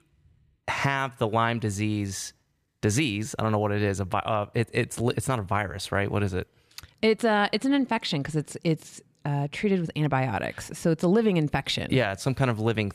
have the Lyme disease disease I don't know what it is a vi- uh, it, it's it's not a virus right what is it it's uh it's an infection cuz it's it's uh, treated with antibiotics. So it's a living infection. Yeah, it's some kind of living